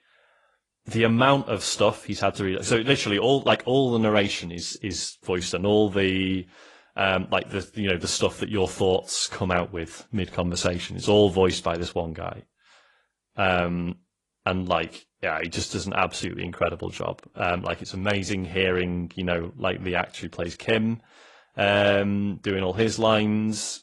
the amount of stuff he's had to read. So literally all like all the narration is is voiced and all the um like the you know the stuff that your thoughts come out with mid conversation, is all voiced by this one guy. Um and like yeah, he just does an absolutely incredible job. Um like it's amazing hearing, you know, like the actor who plays Kim um doing all his lines.